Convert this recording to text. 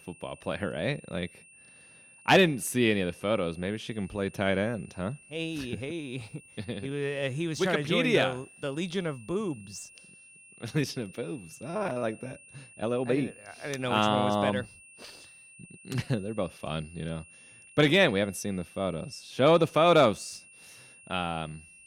football player, right? Like, I didn't see any of the photos. Maybe she can play tight end, huh? Hey, hey, he, was, uh, he was trying Wikipedia. to join the, the legion of boobs. At least boobs. Ah, I like that. LLB. I, I didn't know which um, one was better. they're both fun, you know. But again, we haven't seen the photos. Show the photos. Um,